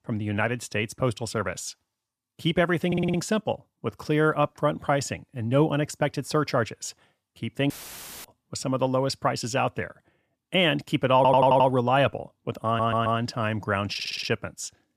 from the United States Postal Service. Keep everything simple with clear upfront pricing and no unexpected surcharges. Keep things affordable with some of the lowest prices out there, and keep it all reliable with on-time ground shipments.